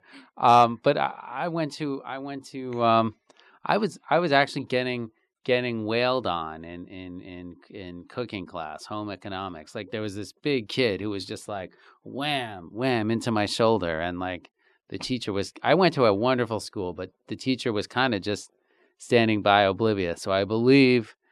Um, but I, I went to. I went to. Um, I was I was actually getting getting wailed on in in, in in cooking class, home economics. Like there was this big kid who was just like wham, wham into my shoulder and like the teacher was I went to a wonderful school, but the teacher was kind of just standing by oblivious. So I believe